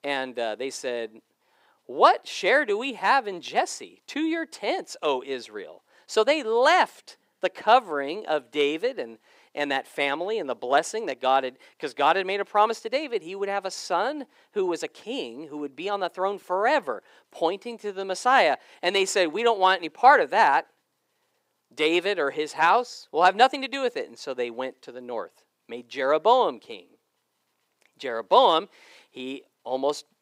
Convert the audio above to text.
And uh, they said, "What share do we have in Jesse? To your tents, O Israel." So they left the covering of David and and that family and the blessing that god had because god had made a promise to david he would have a son who was a king who would be on the throne forever pointing to the messiah and they said we don't want any part of that david or his house. will have nothing to do with it and so they went to the north made jeroboam king jeroboam he almost